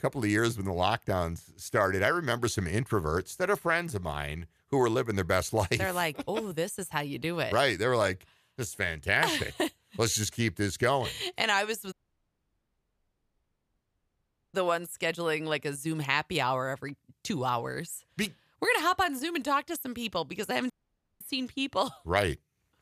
couple of years when the lockdowns started. I remember some introverts that are friends of mine who were living their best life. They're like, "Oh, this is how you do it, right?" They were like, "This is fantastic. Let's just keep this going." And I was the one scheduling like a Zoom happy hour every two hours. Be- we're gonna hop on Zoom and talk to some people because I haven't seen people. Right,